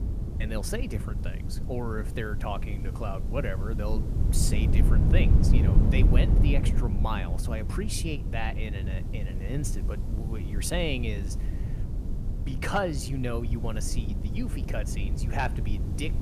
and they'll say different things, or if they're talking to Cloud, whatever, they'll say different things, you know. They went the extra mile, so I appreciate that in an, in an instant. But what you're saying is. Because you know you want to see the Yuffie cutscenes, you have to be a dick